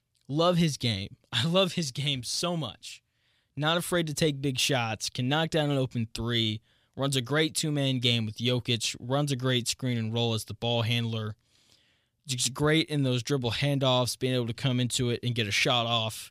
Love his game. I love his game so much. Not afraid to take big shots. Can knock down an open three. Runs a great two man game with Jokic. Runs a great screen and roll as the ball handler. Just great in those dribble handoffs being able to come into it and get a shot off